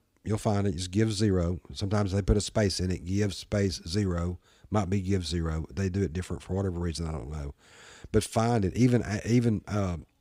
you'll find it. Just Give Zero. Sometimes they put a space in it. Give space Zero might be Give Zero. They do it different for whatever reason. I don't know. But find it. Even even uh,